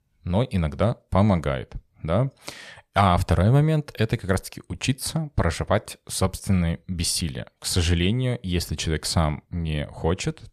но иногда помогает. Да? А второй момент — это как раз-таки учиться проживать собственное бессилие. К сожалению, если человек сам не хочет,